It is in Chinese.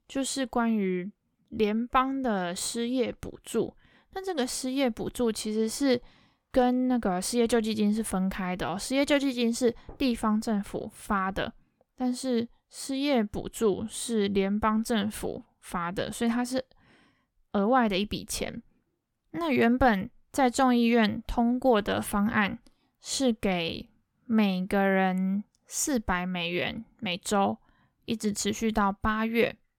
就是关于联邦的失业补助。那这个失业补助其实是跟那个失业救济金是分开的哦，失业救济金是地方政府发的，但是。失业补助是联邦政府发的，所以它是额外的一笔钱。那原本在众议院通过的方案是给每个人四百美元每周，一直持续到八月。